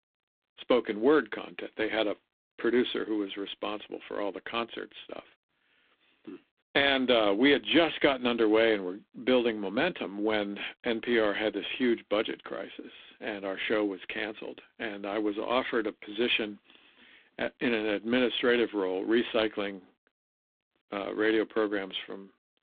spoken word content. They had a producer who was responsible for all the concert stuff. Hmm. And uh, we had just gotten underway and were building momentum when NPR had this huge budget crisis and our show was canceled. And I was offered a position at, in an administrative role recycling. Uh, radio programs from